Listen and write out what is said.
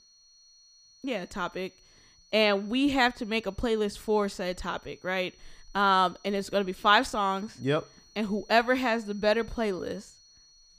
yeah, topic. And we have to make a playlist for said topic, right? Um, and it's gonna be five songs. Yep. And whoever has the better playlist